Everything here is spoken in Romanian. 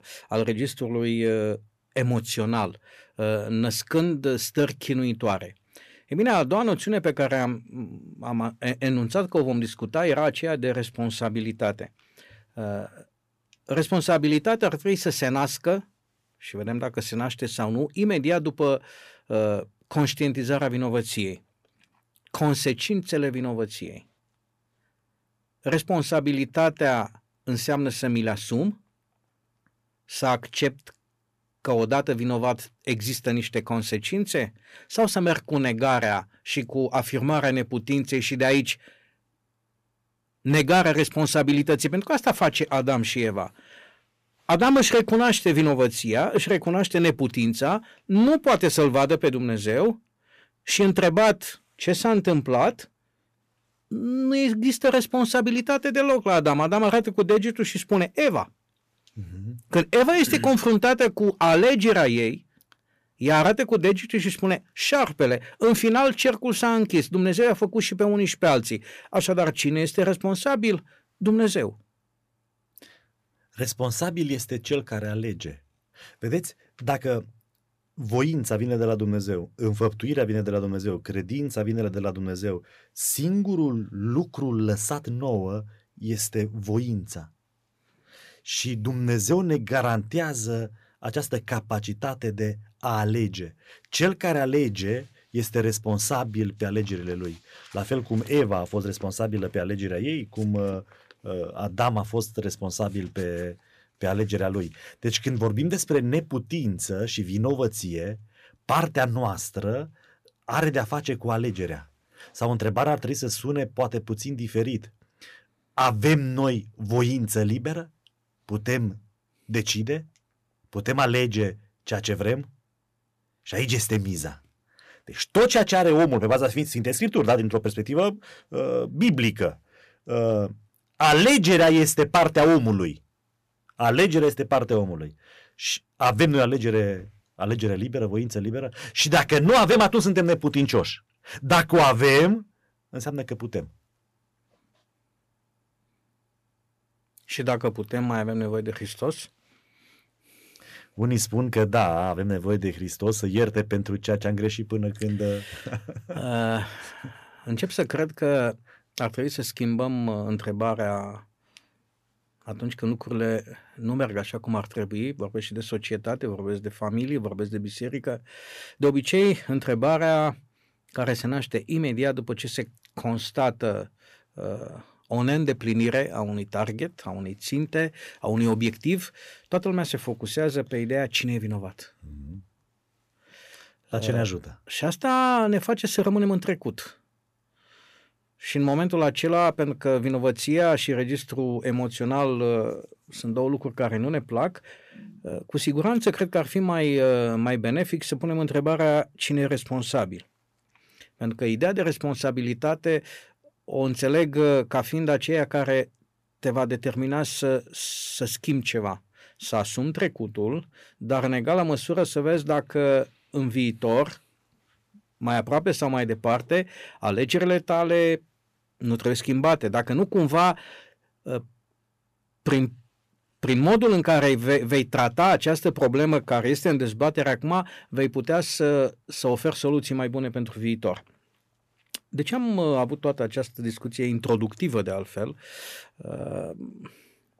al registrului emoțional, născând stări chinuitoare. E bine, a doua noțiune pe care am, am enunțat că o vom discuta era aceea de responsabilitate. Responsabilitatea ar trebui să se nască, și vedem dacă se naște sau nu, imediat după conștientizarea vinovăției consecințele vinovăției. Responsabilitatea înseamnă să mi-l asum, să accept că odată vinovat există niște consecințe sau să merg cu negarea și cu afirmarea neputinței și de aici negarea responsabilității, pentru că asta face Adam și Eva. Adam își recunoaște vinovăția, își recunoaște neputința, nu poate să-l vadă pe Dumnezeu și întrebat ce s-a întâmplat? Nu există responsabilitate deloc la Adam. Adam arată cu degetul și spune Eva. Uh-huh. Când Eva este uh-huh. confruntată cu alegerea ei, ea arată cu degetul și spune șarpele. În final, cercul s-a închis. Dumnezeu a făcut și pe unii și pe alții. Așadar, cine este responsabil? Dumnezeu. Responsabil este cel care alege. Vedeți, dacă. Voința vine de la Dumnezeu, înfăptuirea vine de la Dumnezeu, credința vine de la Dumnezeu. Singurul lucru lăsat nouă este voința. Și Dumnezeu ne garantează această capacitate de a alege. Cel care alege este responsabil pe alegerile Lui. La fel cum Eva a fost responsabilă pe alegerea ei, cum Adam a fost responsabil pe pe alegerea lui. Deci când vorbim despre neputință și vinovăție partea noastră are de-a face cu alegerea sau întrebarea ar trebui să sune poate puțin diferit Avem noi voință liberă? Putem decide? Putem alege ceea ce vrem? Și aici este miza. Deci tot ceea ce are omul pe baza Sfintei Scripturi, dar dintr-o perspectivă uh, biblică uh, alegerea este partea omului Alegerea este partea omului. Și avem noi alegere, alegere liberă, voință liberă? Și dacă nu avem, atunci suntem neputincioși. Dacă o avem, înseamnă că putem. Și dacă putem, mai avem nevoie de Hristos? Unii spun că da, avem nevoie de Hristos să ierte pentru ceea ce am greșit până când... Încep să cred că ar trebui să schimbăm întrebarea atunci când lucrurile nu merg așa cum ar trebui, vorbesc și de societate, vorbesc de familie, vorbesc de biserică, de obicei întrebarea care se naște imediat după ce se constată uh, o neîndeplinire a unui target, a unei ținte, a unui obiectiv, toată lumea se focusează pe ideea cine e vinovat. Mm-hmm. La ce uh, ne ajută? Și asta ne face să rămânem în trecut. Și în momentul acela, pentru că vinovăția și registrul emoțional uh, sunt două lucruri care nu ne plac. Uh, cu siguranță cred că ar fi mai, uh, mai benefic să punem întrebarea cine e responsabil. Pentru că ideea de responsabilitate o înțeleg ca fiind aceea care te va determina să, să schimbi ceva, să asumi trecutul, dar în egală măsură să vezi dacă în viitor, mai aproape sau mai departe, alegerile tale. Nu trebuie schimbate. Dacă nu, cumva, prin, prin modul în care vei, vei trata această problemă care este în dezbatere acum, vei putea să, să oferi soluții mai bune pentru viitor. De deci ce am avut toată această discuție introductivă, de altfel?